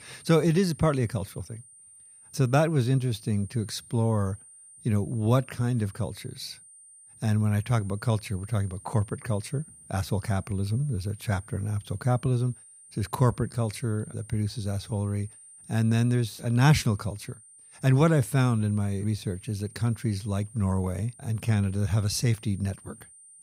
So it is partly a cultural thing. So that was interesting to explore, you know, what kind of cultures. And when I talk about culture, we're talking about corporate culture, asshole capitalism. There's a chapter on asshole capitalism. There's corporate culture that produces assholery. And then there's a national culture. And what I found in my research is that countries like Norway and Canada have a safety network.